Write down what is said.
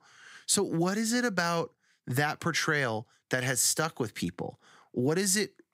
so what is it about that portrayal that has stuck with people what is it